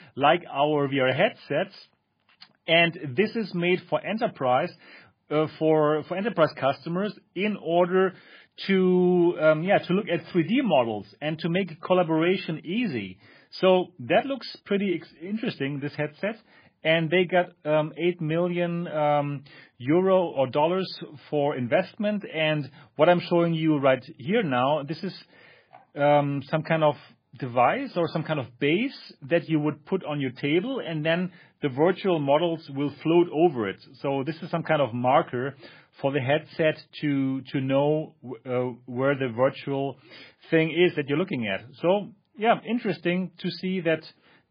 like our VR headsets. And this is made for enterprise, uh, for for enterprise customers in order to um, yeah to look at three D models and to make collaboration easy. So that looks pretty interesting. This headset, and they got um, eight million um, euro or dollars for investment. And what I'm showing you right here now, this is um, some kind of device or some kind of base that you would put on your table and then the virtual models will float over it. So this is some kind of marker for the headset to to know w- uh, where the virtual thing is that you're looking at. So yeah, interesting to see that